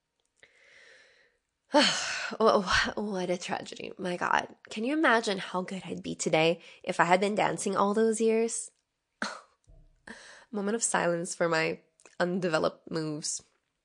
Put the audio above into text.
what a tragedy. My God, can you imagine how good I'd be today if I had been dancing all those years? Moment of silence for my undeveloped moves.